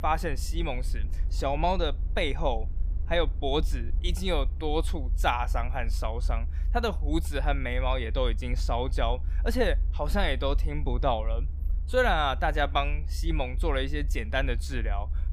现西蒙时，小猫的背后。还有脖子已经有多处炸伤和烧伤，他的胡子和眉毛也都已经烧焦，而且好像也都听不到了。虽然啊，大家帮西蒙做了一些简单的治疗